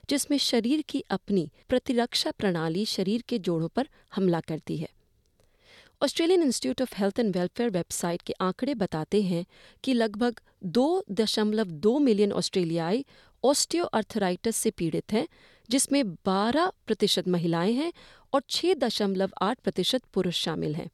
जिसमें शरीर की अपनी प्रतिरक्षा प्रणाली शरीर के जोड़ों पर हमला करती है Australian institute of health and welfare website के आंकड़े बताते हैं कि लगभग 2.2 मिलियन ऑस्ट्रेलियाई ऑस्टियोअर्थराइटिस से पीड़ित हैं जिसमें बारह प्रतिशत महिलाएं हैं और छह प्रतिशत पुरुष शामिल हैं